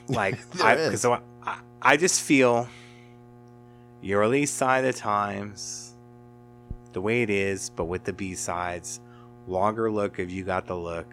Like, there I, is. I, I, I just feel your release side of the times, the way it is, but with the B sides, longer look if you got the look.